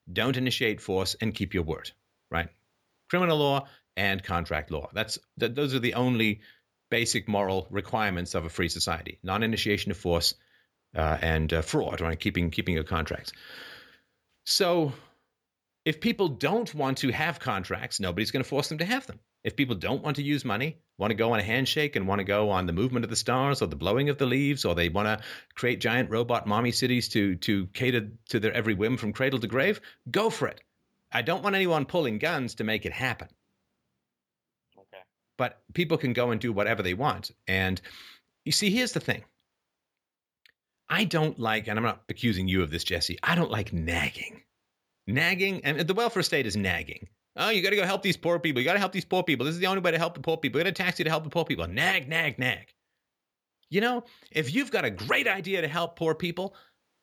don't initiate force and keep your word, right? Criminal law and contract law. That's th- Those are the only basic moral requirements of a free society. Non initiation of force. Uh, and uh, fraud or right? keeping, keeping your contracts. So if people don't want to have contracts, nobody's going to force them to have them. If people don't want to use money, want to go on a handshake and want to go on the movement of the stars or the blowing of the leaves, or they want to create giant robot mommy cities to, to cater to their every whim from cradle to grave, go for it. I don't want anyone pulling guns to make it happen. Okay. But people can go and do whatever they want. And you see, here's the thing. I don't like, and I'm not accusing you of this, Jesse, I don't like nagging. Nagging, and the welfare state is nagging. Oh, you gotta go help these poor people. You gotta help these poor people. This is the only way to help the poor people. We're gonna tax you to help the poor people. Nag, nag, nag. You know, if you've got a great idea to help poor people,